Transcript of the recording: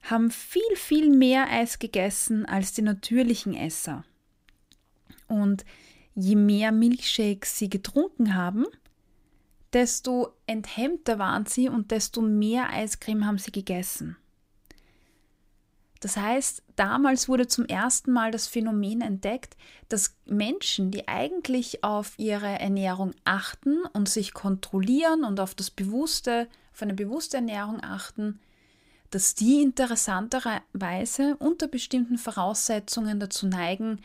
haben viel, viel mehr Eis gegessen, als die natürlichen Esser. Und je mehr Milchshakes sie getrunken haben desto enthemmter waren sie und desto mehr Eiscreme haben sie gegessen. Das heißt, damals wurde zum ersten Mal das Phänomen entdeckt, dass Menschen, die eigentlich auf ihre Ernährung achten und sich kontrollieren und auf das Bewusste, von eine bewusste Ernährung achten, dass die interessanterweise unter bestimmten Voraussetzungen dazu neigen,